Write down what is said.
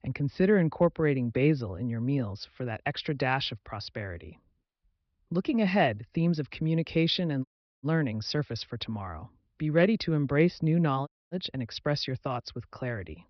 and consider incorporating basil in your meals for that extra dash of prosperity. Looking ahead, themes of communication and learning surface for tomorrow. Be ready to embrace new knowledge and express your thoughts with clarity.